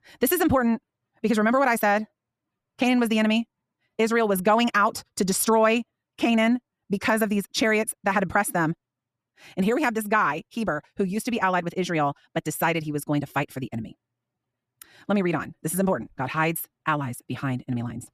This is important because remember what I said? Canaan was the enemy. Israel was going out to destroy Canaan because of these chariots that had oppressed them. And here we have this guy, Heber, who used to be allied with Israel but decided he was going to fight for the enemy let me read on this is important god hides allies behind enemy lines